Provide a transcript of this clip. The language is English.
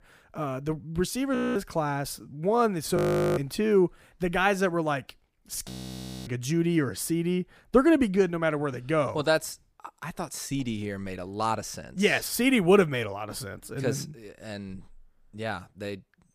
Uh, the receivers this class, one is so and two, the guys that were like Scheme like a Judy or a CD, they're going to be good no matter where they go. Well, that's I thought CD here made a lot of sense. Yes, yeah, CD would have made a lot of sense because and, and yeah, they